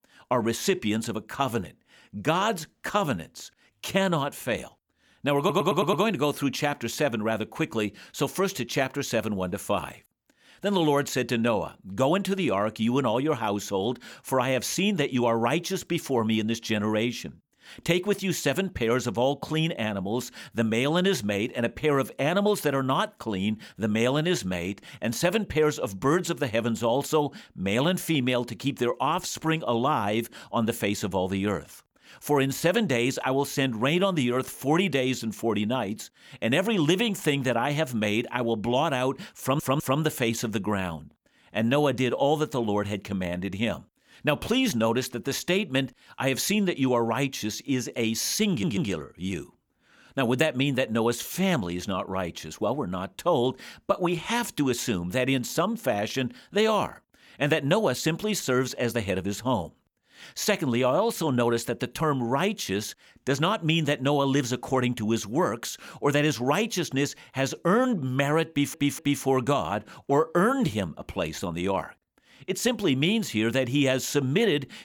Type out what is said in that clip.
are recipients of a covenant. God's covenants cannot fail. Now we're going to go through chapter 7 rather quickly, so first to chapter 7, 1 to 5. Then the Lord said to Noah, Go into the ark, you and all your household, for I have seen that you are righteous before me in this generation. Take with you seven pairs of all clean animals, the male and his mate, and a pair of animals that are not clean, the male and his mate, and seven pairs of birds of the heavens also, male and female, to keep their offspring alive on the face of all the earth. For in seven days I will send rain on the earth forty days and forty nights, and every living thing that I have made I will blot out from the face of the ground. And Noah did all that the Lord had commanded him. Now please notice that the statement, I have seen that you are righteous, is a singular you. Now, would that mean that Noah's family is not righteous? Well, we're not told, but we have to assume that in some fashion they are, and that Noah simply serves as the head of his home. Secondly, I also notice that the term righteous does not mean that Noah lives according to his works or that his righteousness has earned merit before God or earned him a place on the ark. It simply means here that he has submitted